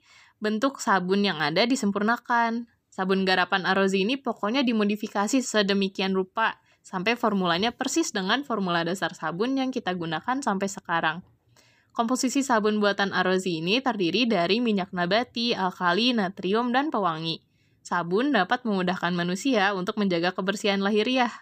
Bentuk sabun yang ada disempurnakan. Sabun garapan Arozi ini pokoknya dimodifikasi sedemikian rupa sampai formulanya persis dengan formula dasar sabun yang kita gunakan sampai sekarang. Komposisi sabun buatan Arozi ini terdiri dari minyak nabati, alkali, natrium, dan pewangi. Sabun dapat memudahkan manusia untuk menjaga kebersihan lahiriah,